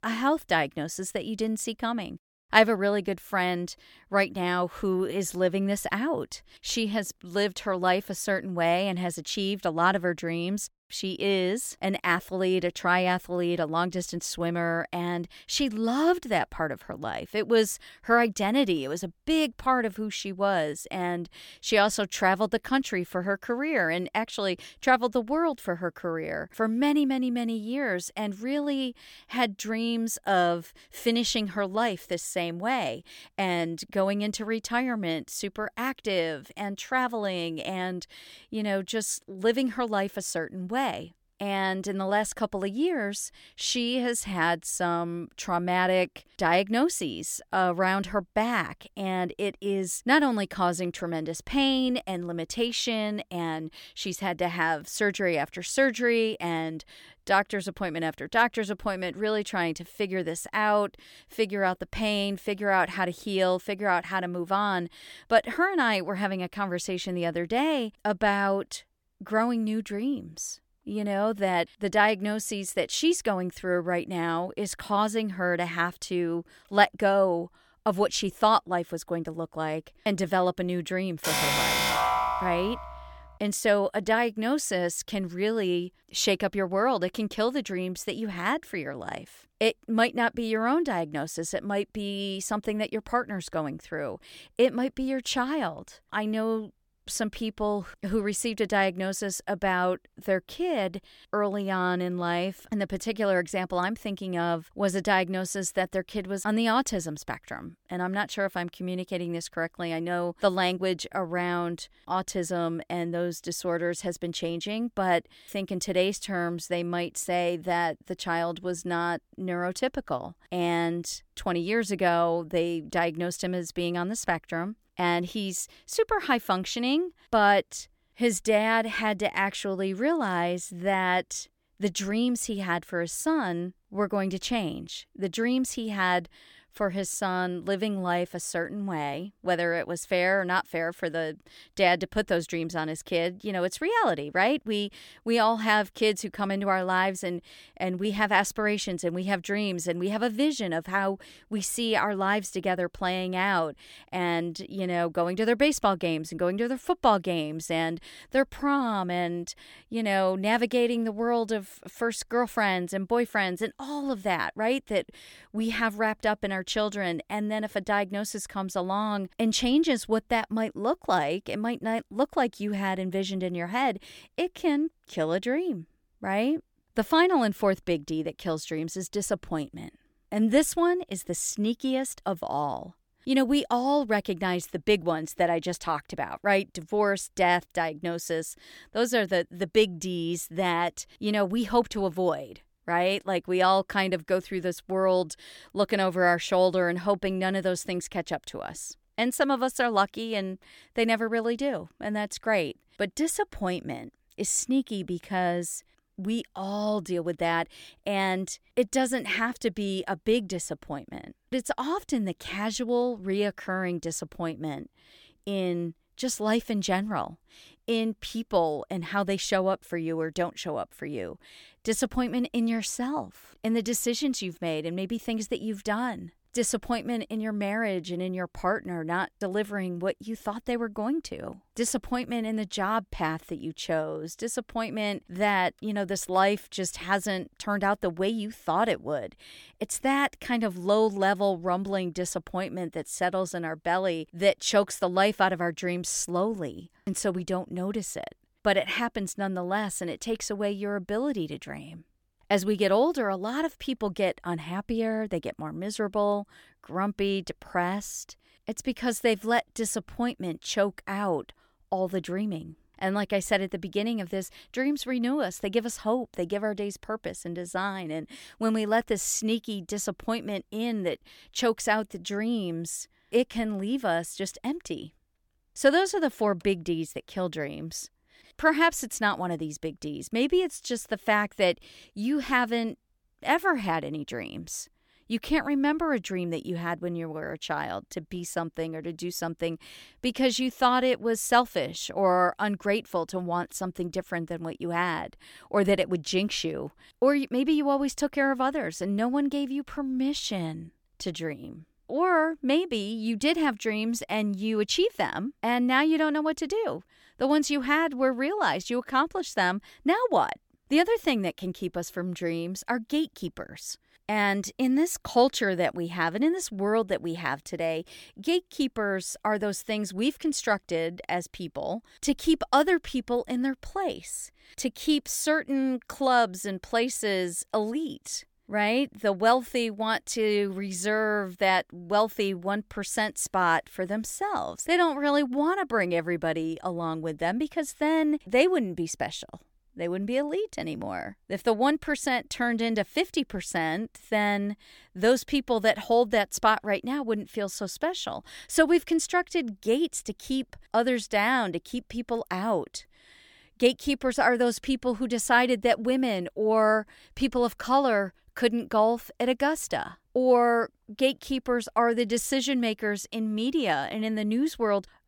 a health diagnosis that you didn't see coming. I have a really good friend right now who is living this out. She has lived her life a certain way and has achieved a lot of her dreams she is an athlete, a triathlete, a long-distance swimmer, and she loved that part of her life. it was her identity. it was a big part of who she was. and she also traveled the country for her career and actually traveled the world for her career for many, many, many years and really had dreams of finishing her life this same way and going into retirement super active and traveling and, you know, just living her life a certain way. And in the last couple of years, she has had some traumatic diagnoses around her back. And it is not only causing tremendous pain and limitation, and she's had to have surgery after surgery and doctor's appointment after doctor's appointment, really trying to figure this out, figure out the pain, figure out how to heal, figure out how to move on. But her and I were having a conversation the other day about growing new dreams you know that the diagnosis that she's going through right now is causing her to have to let go of what she thought life was going to look like and develop a new dream for her life right and so a diagnosis can really shake up your world it can kill the dreams that you had for your life it might not be your own diagnosis it might be something that your partner's going through it might be your child i know some people who received a diagnosis about their kid early on in life. and the particular example I'm thinking of was a diagnosis that their kid was on the autism spectrum. And I'm not sure if I'm communicating this correctly. I know the language around autism and those disorders has been changing, but I think in today's terms, they might say that the child was not neurotypical. And 20 years ago, they diagnosed him as being on the spectrum. And he's super high functioning, but his dad had to actually realize that the dreams he had for his son were going to change. The dreams he had for his son living life a certain way, whether it was fair or not fair for the dad to put those dreams on his kid, you know, it's reality, right? We we all have kids who come into our lives and and we have aspirations and we have dreams and we have a vision of how we see our lives together playing out. And, you know, going to their baseball games and going to their football games and their prom and, you know, navigating the world of first girlfriends and boyfriends and all of that, right? That we have wrapped up in our children and then if a diagnosis comes along and changes what that might look like, it might not look like you had envisioned in your head, it can kill a dream, right? The final and fourth big D that kills dreams is disappointment. And this one is the sneakiest of all. You know, we all recognize the big ones that I just talked about, right? Divorce, death, diagnosis. Those are the the big Ds that, you know, we hope to avoid. Right? Like we all kind of go through this world looking over our shoulder and hoping none of those things catch up to us. And some of us are lucky and they never really do. And that's great. But disappointment is sneaky because we all deal with that. And it doesn't have to be a big disappointment, it's often the casual, reoccurring disappointment in. Just life in general, in people and how they show up for you or don't show up for you, disappointment in yourself, in the decisions you've made, and maybe things that you've done. Disappointment in your marriage and in your partner not delivering what you thought they were going to. Disappointment in the job path that you chose. Disappointment that, you know, this life just hasn't turned out the way you thought it would. It's that kind of low level, rumbling disappointment that settles in our belly that chokes the life out of our dreams slowly. And so we don't notice it. But it happens nonetheless and it takes away your ability to dream. As we get older, a lot of people get unhappier. They get more miserable, grumpy, depressed. It's because they've let disappointment choke out all the dreaming. And like I said at the beginning of this, dreams renew us, they give us hope, they give our days purpose and design. And when we let this sneaky disappointment in that chokes out the dreams, it can leave us just empty. So, those are the four big D's that kill dreams. Perhaps it's not one of these big D's. Maybe it's just the fact that you haven't ever had any dreams. You can't remember a dream that you had when you were a child to be something or to do something because you thought it was selfish or ungrateful to want something different than what you had or that it would jinx you. Or maybe you always took care of others and no one gave you permission to dream. Or maybe you did have dreams and you achieved them and now you don't know what to do. The ones you had were realized. You accomplished them. Now what? The other thing that can keep us from dreams are gatekeepers. And in this culture that we have, and in this world that we have today, gatekeepers are those things we've constructed as people to keep other people in their place, to keep certain clubs and places elite. Right? The wealthy want to reserve that wealthy 1% spot for themselves. They don't really want to bring everybody along with them because then they wouldn't be special. They wouldn't be elite anymore. If the 1% turned into 50%, then those people that hold that spot right now wouldn't feel so special. So we've constructed gates to keep others down, to keep people out. Gatekeepers are those people who decided that women or people of color. Couldn't golf at Augusta. Or gatekeepers are the decision makers in media and in the news world